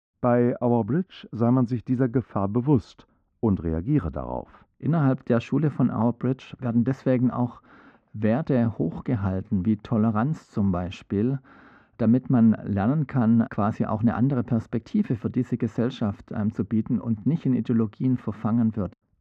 Bei Our Bridge sei man sich dieser Gefahr bewusst und reagiere darauf. Innerhalb der Schule von Our Bridge werden deswegen auch Werte hochgehalten wie Toleranz zum Beispiel, damit man lernen kann, quasi auch eine andere Perspektive für diese Gesellschaft zu bieten und nicht in Ideologien verfangen wird.